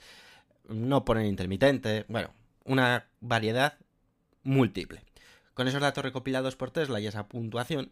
no poner intermitente. Bueno, una variedad múltiple. Con esos datos recopilados por Tesla y esa puntuación